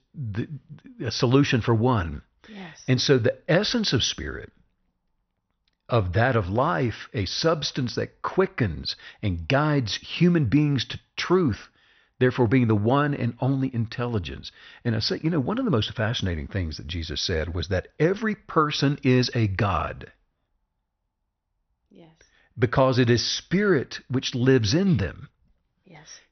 the, a solution for one yes and so the essence of spirit of that of life, a substance that quickens and guides human beings to truth, therefore being the one and only intelligence. And I say, you know, one of the most fascinating things that Jesus said was that every person is a God. Yes. Because it is spirit which lives in them. Yes.